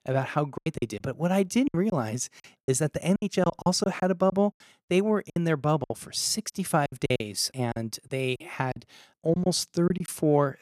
about how great they did but what i didn't realize is that the nhl also had a bubble they were in their bubble for 65 days and they had almost